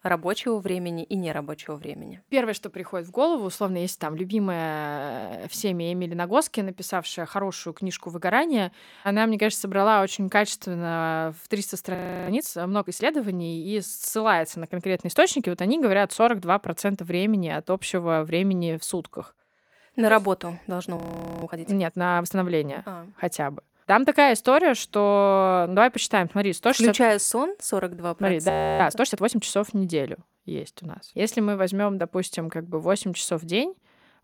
рабочего времени и нерабочего времени. Первое, что приходит в голову, условно есть там любимая всеми Эмили Нагоски, написавшая хорошую книжку выгорания. Она, мне кажется, собрала очень качественно в 300 страниц много исследований и ссылается на конкретные источники. Вот они говорят 42 времени от общего времени в сутках на работу есть... должно уходить. Нет, на восстановление а. хотя бы. Там такая история, что... давай почитаем, смотри, 160... Включая сон, 42%. Смотри, да, 168 часов в неделю есть у нас. Если мы возьмем, допустим, как бы 8 часов в день,